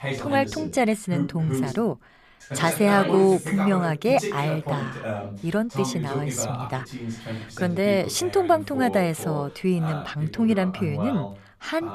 통할통자를 쓰는 동사로 자세하고 분명하게 알다. 이런 뜻이 나와 있습니다. 그런데 신통방통하다에서 뒤에 있는 방통이란 표현은